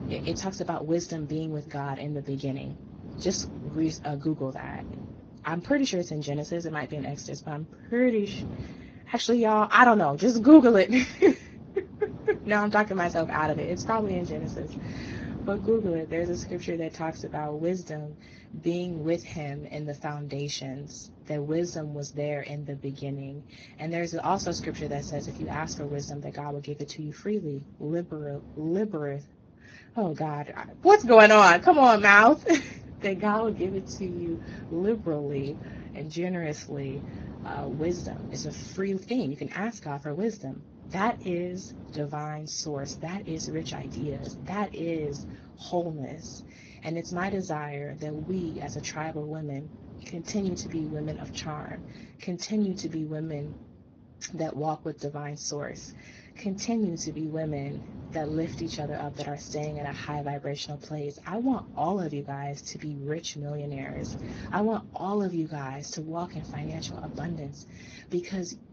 it, it talks about wisdom being with God in the beginning. Just re uh, Google that. I'm pretty sure it's in Genesis. It might be in Exodus, but I'm pretty. Sh- Actually, y'all, I don't know. Just Google it. now I'm talking myself out of it. It's probably in Genesis. But Google it. There's a scripture that talks about wisdom being with him in the foundations, that wisdom was there in the beginning. And there's also a scripture that says if you ask for wisdom, that God will give it to you freely, liberally. Liber- oh, God. What's going on? Come on, mouth. that God will give it to you liberally and generously. Uh, wisdom is a free thing. You can ask God for wisdom. That is. Divine source. That is rich ideas. That is wholeness. And it's my desire that we, as a tribe of women, continue to be women of charm, continue to be women that walk with divine source, continue to be women that lift each other up, that are staying at a high vibrational place. I want all of you guys to be rich millionaires. I want all of you guys to walk in financial abundance because